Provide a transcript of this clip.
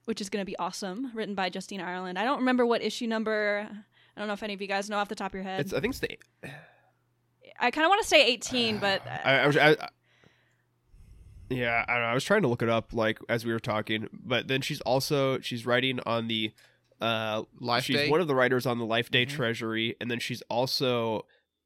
which is going to be awesome, written by Justine Ireland. I don't remember what issue number. I don't know if any of you guys know off the top of your head. It's, I think it's the. I kind of want to say eighteen, uh, but. Uh, I, I, I, I, yeah, I don't know, I was trying to look it up, like as we were talking, but then she's also she's writing on the, uh, life. Day. She's one of the writers on the Life Day mm-hmm. Treasury, and then she's also,